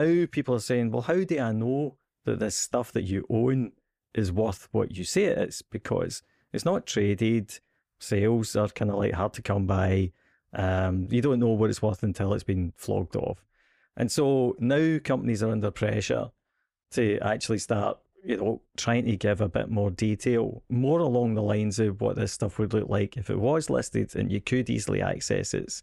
people are saying, "Well, how do I know that this stuff that you own is worth what you say it is? Because it's not traded. Sales are kind of like hard to come by. Um, You don't know what it's worth until it's been flogged off. And so now companies are under pressure to actually start." You know, trying to give a bit more detail, more along the lines of what this stuff would look like if it was listed and you could easily access its